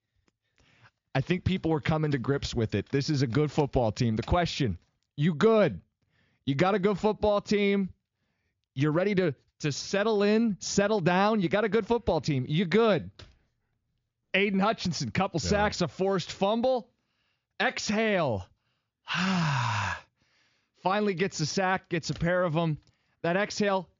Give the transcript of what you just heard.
I think people were coming to grips with it. This is a good football team. The question, you good? You got a good football team? You're ready to, to settle in, settle down? You got a good football team? You good? Aiden Hutchinson, couple yeah. sacks, a forced fumble. Exhale. Finally gets a sack, gets a pair of them. That exhale